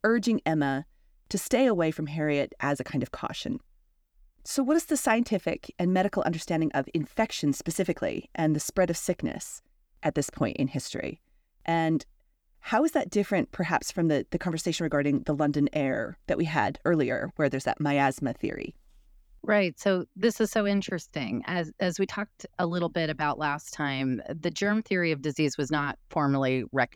urging Emma to stay away from Harriet as a kind of caution. So, what is the scientific and medical understanding of infection specifically and the spread of sickness at this point in history? And how is that different, perhaps, from the, the conversation regarding the London air that we had earlier, where there's that miasma theory? Right. So this is so interesting. As as we talked a little bit about last time, the germ theory of disease was not formally